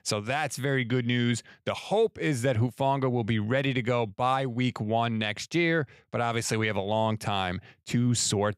So that's very good news. The hope is that Hufanga will be ready to- to go by week 1 next year but obviously we have a long time to sort